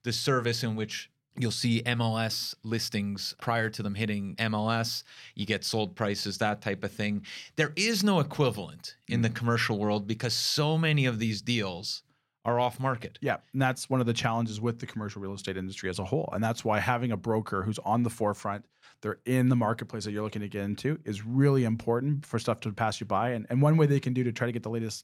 the service in which you'll see mls listings prior to them hitting mls you get sold prices that type of thing there is no equivalent in the commercial world because so many of these deals are off market. Yeah. And that's one of the challenges with the commercial real estate industry as a whole. And that's why having a broker who's on the forefront, they're in the marketplace that you're looking to get into is really important for stuff to pass you by. And, and one way they can do to try to get the latest